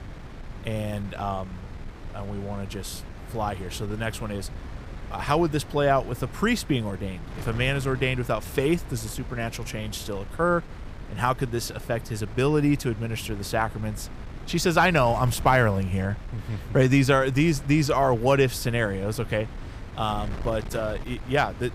and um, and we want to just fly here. So, the next one is: uh, How would this play out with a priest being ordained? If a man is ordained without faith, does the supernatural change still occur? and how could this affect his ability to administer the sacraments she says i know i'm spiraling here right these are these these are what if scenarios okay um, but uh, yeah th-